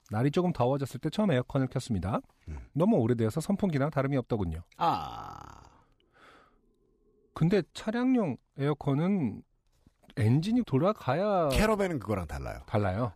날이 조금 더워졌을 때 처음 에어컨을 켰습니다. 음. 너무 오래되어서 선풍기나 다름이 없더군요. 아, 근데 차량용 에어컨은 엔진이 돌아가야 캐러밴은 그거랑 달라요. 달라요?